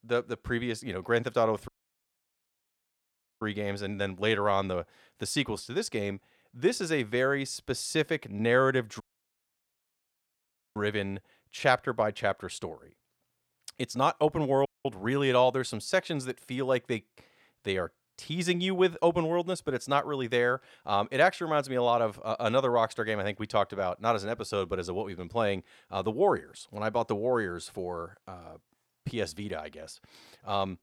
the the previous you know Grand Theft Auto three games and then later on the the sequels to this game. This is a very specific narrative driven chapter by chapter story. It's not open world really at all. There's some sections that feel like they, they are teasing you with open worldness, but it's not really there. Um, it actually reminds me a lot of uh, another Rockstar game I think we talked about, not as an episode, but as of what we've been playing uh, The Warriors. When I bought The Warriors for uh, PS Vita, I guess. Um,